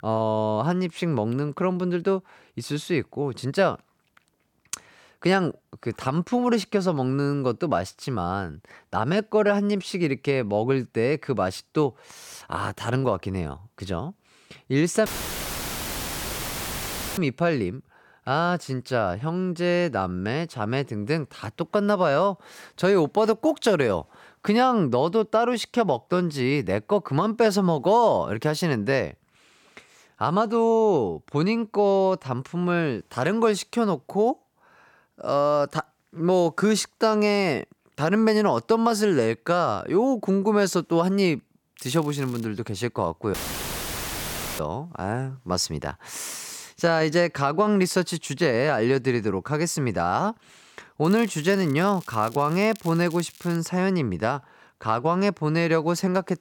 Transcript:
어, 한 입씩 먹는 그런 분들도 있을 수 있고, 진짜, 그냥 그 단품으로 시켜서 먹는 것도 맛있지만, 남의 거를 한 입씩 이렇게 먹을 때그 맛이 또, 아, 다른 것 같긴 해요. 그죠? 1328님. 아, 진짜. 형제, 남매, 자매 등등 다 똑같나 봐요. 저희 오빠도 꼭 저래요. 그냥 너도 따로 시켜 먹던지 내거 그만 빼서 먹어. 이렇게 하시는데, 아마도 본인거 단품을 다른 걸 시켜놓고, 어, 다, 뭐, 그 식당에 다른 메뉴는 어떤 맛을 낼까? 요 궁금해서 또 한입, 드셔보시는 분들도 계실 것 같고요. 아, 맞습니다. 자, 이제 가광 리서치 주제 알려드리도록 하겠습니다. 오늘 주제는요, 가광에 보내고 싶은 사연입니다. 가광에 보내려고